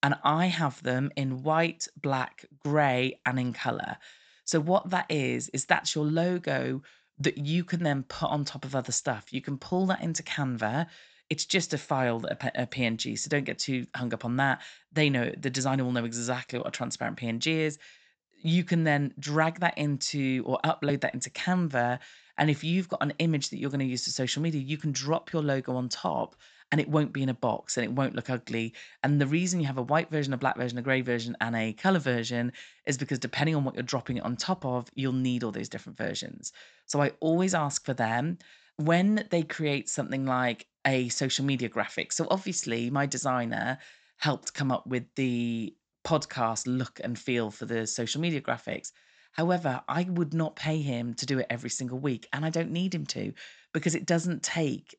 and I have them in white, black, grey and in color. So what that is is that's your logo that you can then put on top of other stuff. You can pull that into Canva. It's just a file, a PNG, so don't get too hung up on that. They know, the designer will know exactly what a transparent PNG is. You can then drag that into or upload that into Canva. And if you've got an image that you're gonna use to social media, you can drop your logo on top. And it won't be in a box and it won't look ugly. And the reason you have a white version, a black version, a gray version, and a color version is because depending on what you're dropping it on top of, you'll need all those different versions. So I always ask for them when they create something like a social media graphic. So obviously, my designer helped come up with the podcast look and feel for the social media graphics. However, I would not pay him to do it every single week and I don't need him to because it doesn't take.